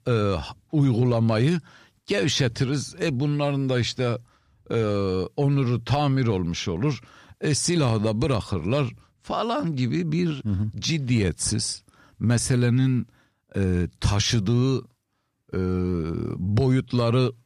uygulamayı gevşetiriz. E bunların da işte onuru tamir olmuş olur. E silahı da bırakırlar falan gibi bir hı hı. ciddiyetsiz meselenin taşıdığı boyutları